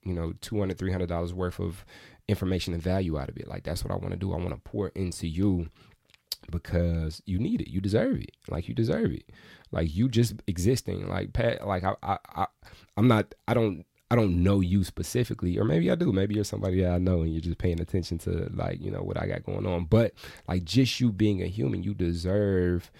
you know $200 $300 worth of information and value out of it like that's what i want to do i want to pour into you because you need it you deserve it like you deserve it like you just existing like pat like i i, I i'm not i don't I don't know you specifically, or maybe I do. Maybe you're somebody that I know and you're just paying attention to like, you know, what I got going on. But like just you being a human, you deserve